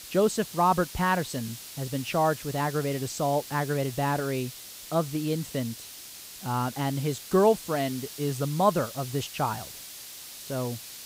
Joseph Robert Patterson has been charged with aggravated assault, aggravated battery of the infant, uh, and his girlfriend is the mother of this child. So